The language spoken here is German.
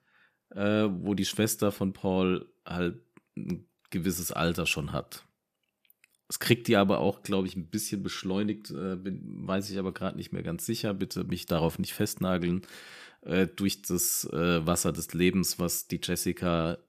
äh, wo die Schwester von Paul halt ein gewisses Alter schon hat. Es kriegt die aber auch, glaube ich, ein bisschen beschleunigt, äh, bin, weiß ich aber gerade nicht mehr ganz sicher. Bitte mich darauf nicht festnageln. Äh, durch das äh, Wasser des Lebens, was die Jessica